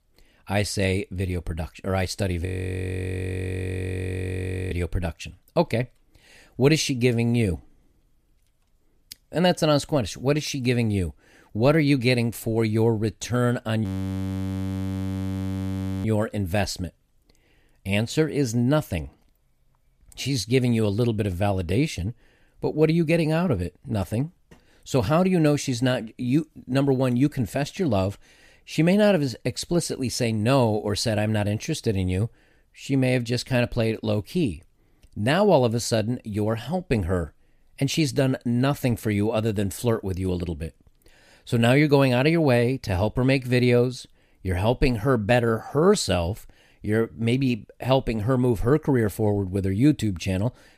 I say video production, or I study video production. Okay. What is she giving you? And that's an honest question. What is she giving you? What are you getting for your return on your investment? Answer is nothing. She's giving you a little bit of validation, but what are you getting out of it? Nothing. So how do you know she's not you number one, you confessed your love. She may not have explicitly said no or said I'm not interested in you. She may have just kind of played it low key. Now all of a sudden you're helping her. And she's done nothing for you other than flirt with you a little bit. So now you're going out of your way to help her make videos. You're helping her better herself. You're maybe helping her move her career forward with her YouTube channel.